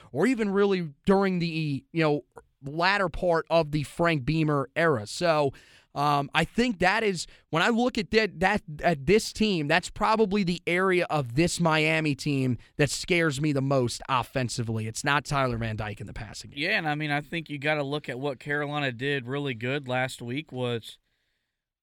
or even really during the you know latter part of the frank beamer era so um, I think that is when I look at that, that at this team, that's probably the area of this Miami team that scares me the most offensively. It's not Tyler Van Dyke in the passing game. Yeah, and I mean I think you gotta look at what Carolina did really good last week was which,